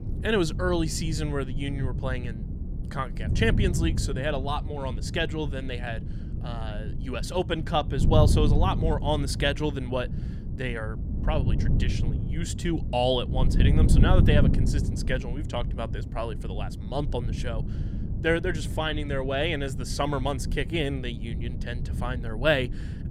And it was early season where the Union were playing in. Concacaf Champions League, so they had a lot more on the schedule than they had uh, U.S. Open Cup as well. So it was a lot more on the schedule than what they are probably traditionally used to all at once hitting them. So now that they have a consistent schedule, and we've talked about this probably for the last month on the show. They're they're just finding their way, and as the summer months kick in, the Union tend to find their way.